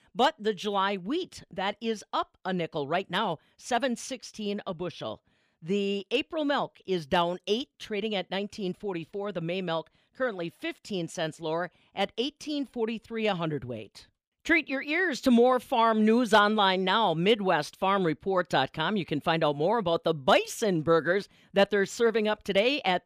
But the July wheat that is up a nickel right now, 7.16 a bushel. The April milk is down eight, trading at 19.44. The May milk currently 15 cents lower at 18.43 a hundredweight. Treat your ears to more farm news online now, MidwestFarmreport.com. You can find out more about the bison burgers that they're serving up today at